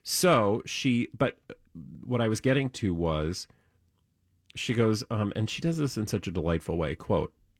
So she, but what I was getting to was she goes um, and she does this in such a delightful way quote